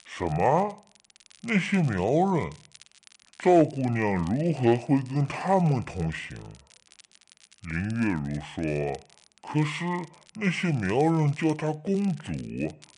什么？那些苗人？赵姑娘如何会跟他们同行？林月如说：“可是那些苗人叫她公主